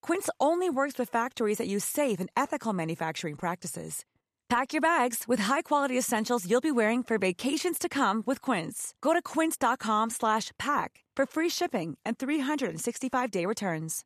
Quince only works with factories that use safe and ethical manufacturing practices. Pack your bags with high quality essentials you'll be wearing for vacations to come with Quince. Go to quince.com/slash pack for free shipping and 365-day returns.